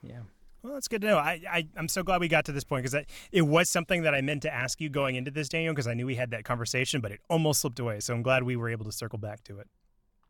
well, that's good to know. I, I I'm so glad we got to this point because it was something that I meant to ask you going into this, Daniel. Because I knew we had that conversation, but it almost slipped away. So I'm glad we were able to circle back to it.